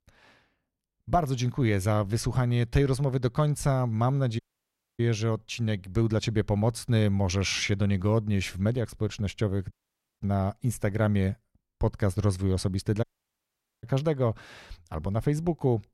Bardzo dziękuję za wysłuchanie tej rozmowy do końca. Mam nadzieję, że odcinek był dla Ciebie pomocny. Możesz się do niego odnieść w mediach społecznościowych na Instagramie, podcast Rozwój Osobisty dla Każdego albo na Facebooku.